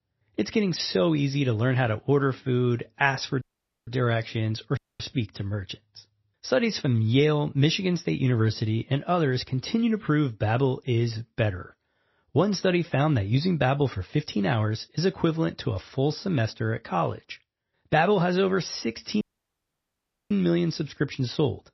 It's getting so easy to learn how to order food, ask for directions, or speak to merchants. Studies from Yale, Michigan State University, and others continue to prove Babel is better. One study found that using Babel for 15 hours is equivalent to a full semester at college. Babel has over 16 million subscriptions sold.